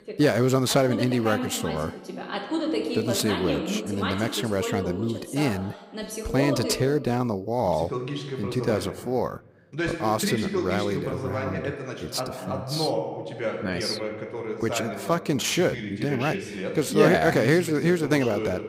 yeah, it was on the side of an indie record store. doesn't say which. and then the mexican restaurant that moved in planned to tear down the wall in 2004, but austin rallied around its defense. nice. Which it fucking should. You're damn right. Because yeah. okay, here's the, here's the thing about that.